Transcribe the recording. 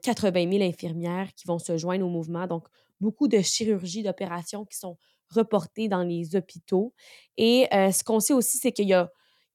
80 000 infirmières qui vont se joindre au mouvement. Donc, beaucoup de chirurgies, d'opérations qui sont reportées dans les hôpitaux. Et euh, ce qu'on sait aussi, c'est qu'il